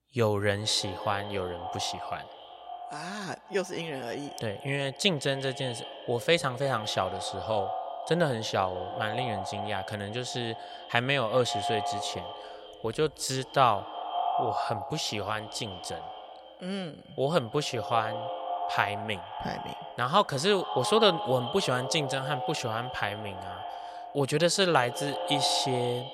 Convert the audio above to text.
，有人喜欢，有人不喜欢，啊，又是因人而异。对，因为竞争这件事，我非常非常小的时候，真的很小，蛮令人惊讶。可能就是还没有二十岁之前，我就知道我很不喜欢竞争，嗯，我很不喜欢排名，排名。然后，可是我说的，我很不喜欢竞争和不喜欢排名啊。我觉得是来自一些